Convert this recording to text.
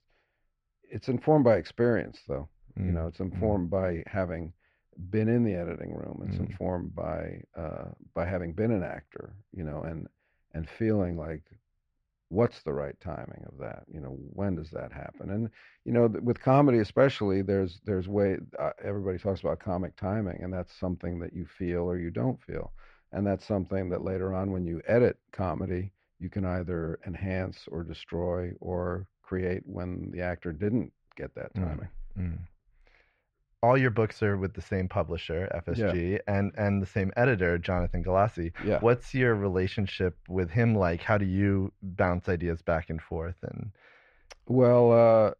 it's informed by experience though mm. you know it's informed mm. by having been in the editing room it's mm. informed by uh, by having been an actor you know and and feeling like what's the right timing of that you know when does that happen and you know with comedy especially there's there's way uh, everybody talks about comic timing and that's something that you feel or you don't feel and that's something that later on when you edit comedy you can either enhance or destroy or create when the actor didn't get that timing mm-hmm. all your books are with the same publisher fsg yeah. and, and the same editor jonathan galassi yeah. what's your relationship with him like how do you bounce ideas back and forth and well